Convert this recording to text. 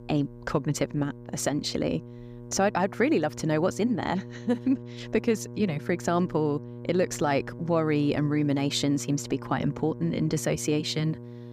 a cognitive map, essentially. So I'd, I'd really love to know what's in there, because, you know, for example, it looks like worry and rumination seems to be quite important in dissociation.